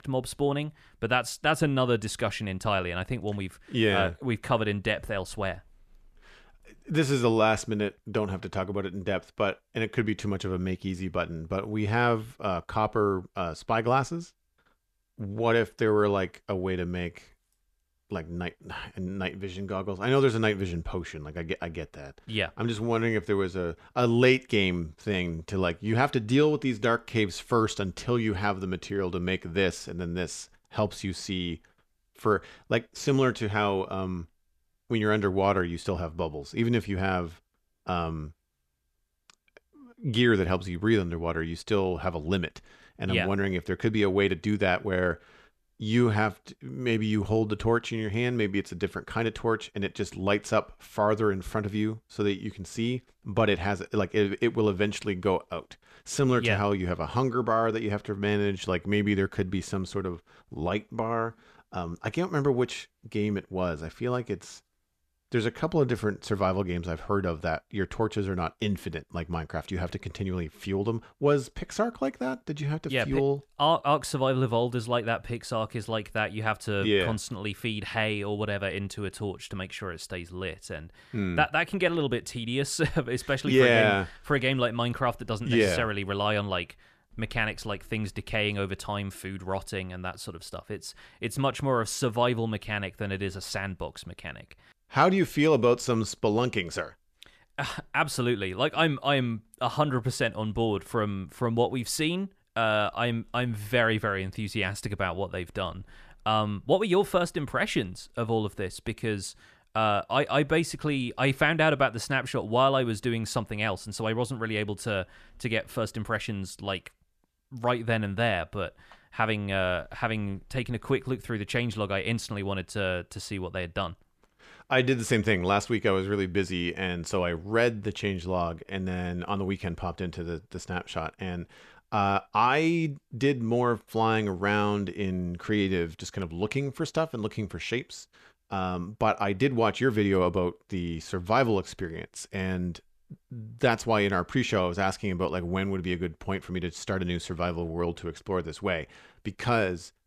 mob spawning, but that's that's another discussion entirely and I think one we've yeah uh, we've covered in depth elsewhere. This is a last minute don't have to talk about it in depth, but and it could be too much of a make easy button, but we have uh, copper uh spyglasses. What if there were like a way to make like night, night vision goggles. I know there's a night vision potion. Like I get, I get that. Yeah. I'm just wondering if there was a a late game thing to like you have to deal with these dark caves first until you have the material to make this, and then this helps you see. For like similar to how um, when you're underwater, you still have bubbles, even if you have um, gear that helps you breathe underwater, you still have a limit. And I'm yeah. wondering if there could be a way to do that where you have to maybe you hold the torch in your hand maybe it's a different kind of torch and it just lights up farther in front of you so that you can see but it has like it, it will eventually go out similar to yeah. how you have a hunger bar that you have to manage like maybe there could be some sort of light bar um i can't remember which game it was i feel like it's there's a couple of different survival games I've heard of that your torches are not infinite like Minecraft. You have to continually fuel them. Was Pixar like that? Did you have to yeah, fuel? Yeah, Pi- Ark Survival Evolved is like that. Pixark is like that. You have to yeah. constantly feed hay or whatever into a torch to make sure it stays lit. And mm. that, that can get a little bit tedious, especially for, yeah. a, game, for a game like Minecraft that doesn't necessarily yeah. rely on like mechanics like things decaying over time, food rotting, and that sort of stuff. It's, it's much more of a survival mechanic than it is a sandbox mechanic. How do you feel about some spelunking, sir? Uh, absolutely, like I'm, I'm hundred percent on board. From from what we've seen, uh, I'm, I'm very, very enthusiastic about what they've done. Um, what were your first impressions of all of this? Because uh, I, I, basically, I found out about the snapshot while I was doing something else, and so I wasn't really able to to get first impressions like right then and there. But having uh, having taken a quick look through the changelog, I instantly wanted to to see what they had done. I did the same thing last week. I was really busy, and so I read the change log, and then on the weekend popped into the, the snapshot. And uh, I did more flying around in creative, just kind of looking for stuff and looking for shapes. Um, but I did watch your video about the survival experience, and that's why in our pre-show I was asking about like when would it be a good point for me to start a new survival world to explore this way, because.